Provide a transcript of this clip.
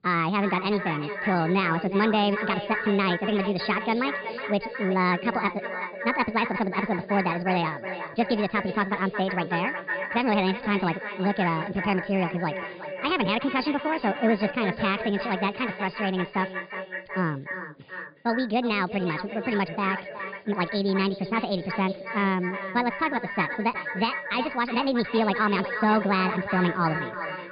I haven't done anything till now, so it's Monday. We got a set tonight. I think I'm gonna do the shotgun mic, which a uh, couple ep, not the epi- last episode, but the episode before that is where they um just give you the topic to talk about on stage right there, because I haven't really had any time to like look at uh, and prepare material because like I haven't had a concussion before, so it was just kind of taxing and shit like that, kind of frustrating and stuff, um. But we good now pretty much we're pretty much back I'm at like eighty ninety percent I will say eighty percent. Um, but let's talk about the set so that that I just watched it and that made me feel like, oh man, I'm so glad I'm filming all of these